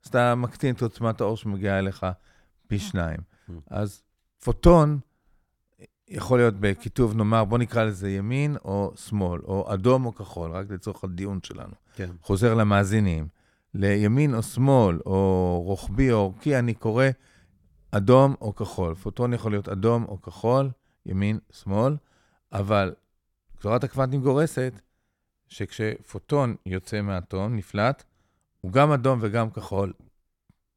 אז אתה מקטין את עוצמת האור שמגיעה אליך פי שניים. אז פוטון יכול להיות בכיתוב, נאמר, בוא נקרא לזה ימין או שמאל, או אדום או כחול, רק לצורך הדיון שלנו. כן. חוזר למאזינים. לימין או שמאל, או רוחבי או אורכי, אני קורא אדום או כחול. פוטון יכול להיות אדום או כחול, ימין, שמאל, אבל תורת הקוונדים גורסת שכשפוטון יוצא מהאטום, נפלט, הוא גם אדום וגם כחול